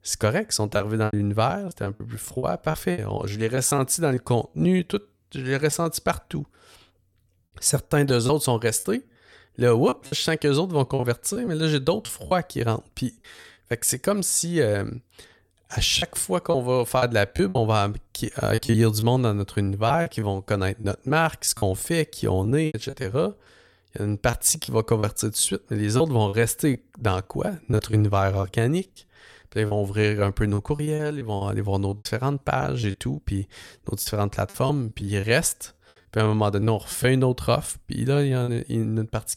C'est correct, ils sont arrivés dans l'univers, c'était un peu plus froid. Parfait. On, je l'ai ressenti dans le contenu, tout, je l'ai ressenti partout. Certains d'eux autres sont restés. Là, hop, là, je sens qu'eux autres vont convertir, mais là, j'ai d'autres froids qui rentrent. Pis, fait que c'est comme si. Euh, à chaque fois qu'on va faire de la pub, on va accue- accueillir du monde dans notre univers qui vont connaître notre marque, ce qu'on fait, qui on est, etc. Il y a une partie qui va convertir tout de suite, mais les autres vont rester dans quoi? Notre univers organique. Puis, là, ils vont ouvrir un peu nos courriels, ils vont aller voir nos différentes pages et tout, puis nos différentes plateformes, puis ils restent. Puis, à un moment donné, on refait une autre offre, puis là, il y en a une autre